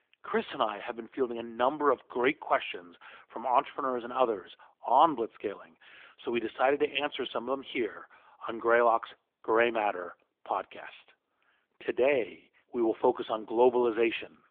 Chris and I have been fielding a number of great questions from entrepreneurs and others on blitzscaling, so we decided to answer some of them here on Greylock's Gray Matter podcast. Today, we will focus on globalization